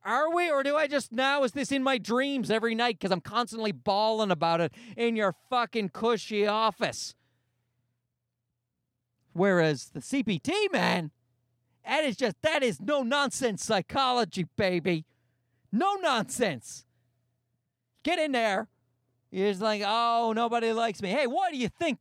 Are we, or do I just now? Is this in my dreams every night because I'm constantly bawling about it in your fucking cushy office? Whereas the CPT man, that is just, that is no nonsense psychology, baby. No nonsense. Get in there. He's like, oh, nobody likes me. Hey, why do you